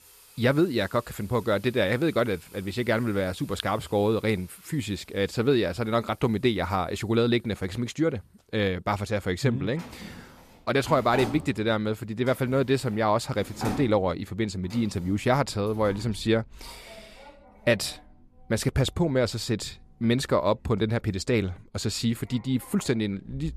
jeg ved, jeg godt kan finde på at gøre det der. Jeg ved godt, at, at hvis jeg gerne vil være super skarp skåret rent fysisk, at, så ved jeg, at så er det nok en ret dum idé, at jeg har chokolade liggende, for ikke styre det. bare for at tage for eksempel, mm. ikke? Og der tror jeg bare, det er vigtigt det der med, fordi det er i hvert fald noget af det, som jeg også har reflekteret en del over i forbindelse med de interviews, jeg har taget, hvor jeg ligesom siger, at man skal passe på med at så sætte mennesker op på den her pedestal og så sige, fordi de er fuldstændig